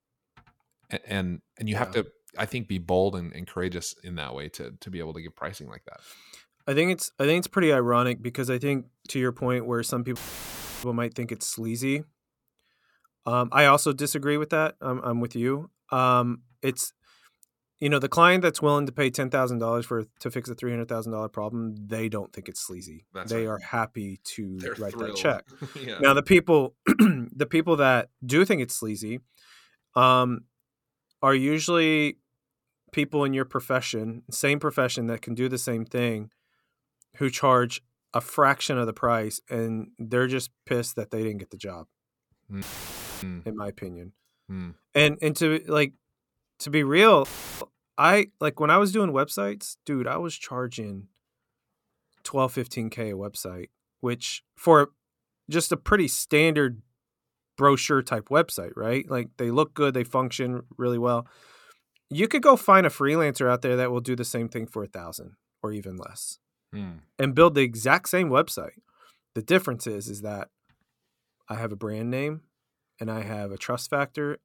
and and you yeah. have to, I think, be bold and, and courageous in that way to to be able to give pricing like that. I think it's I think it's pretty ironic because I think to your point where some people might think it's sleazy. Um, I also disagree with that. I'm I'm with you. Um, it's you know the client that's willing to pay ten thousand dollars for to fix a three hundred thousand dollar problem. They don't think it's sleazy. That's they right. are happy to They're write thrilled. that check. yeah. Now the people the people that do think it's sleazy um, are usually people in your profession, same profession that can do the same thing. Who charge a fraction of the price, and they're just pissed that they didn't get the job mm. in my opinion mm. and and to like to be real i like when I was doing websites, dude, I was charging 12, twelve fifteen k a website, which for just a pretty standard brochure type website, right like they look good, they function really well. You could go find a freelancer out there that will do the same thing for a thousand or even less. Mm. and build the exact same website the difference is is that i have a brand name and i have a trust factor